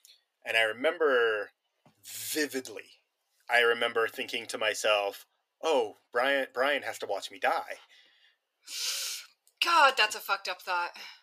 And I remember vividly, I remember thinking to myself, "Oh, Brian, Brian has to watch me die." God, that's a fucked up thought.